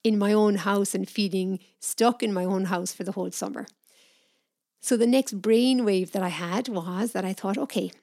in my own house and feeling stuck in my own house for the whole summer so the next brainwave that i had was that i thought okay